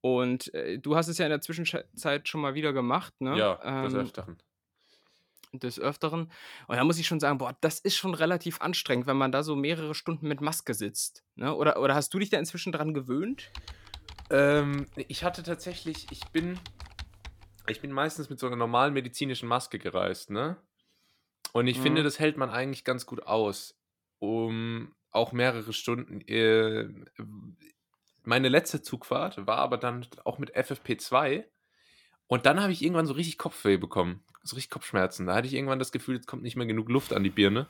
Und äh, du hast es ja in der Zwischenzeit schon mal wieder gemacht, ne? Ja, des, ähm, öfteren. des Öfteren. Und da muss ich schon sagen, boah, das ist schon relativ anstrengend, wenn man da so mehrere Stunden mit Maske sitzt. Ne? Oder, oder hast du dich da inzwischen dran gewöhnt? Ähm, ich hatte tatsächlich, ich bin, ich bin meistens mit so einer normalen medizinischen Maske gereist, ne? Und ich hm. finde, das hält man eigentlich ganz gut aus. Um auch mehrere Stunden. Äh, meine letzte Zugfahrt war aber dann auch mit FFP2 und dann habe ich irgendwann so richtig Kopfweh bekommen, so richtig Kopfschmerzen. Da hatte ich irgendwann das Gefühl, jetzt kommt nicht mehr genug Luft an die Birne.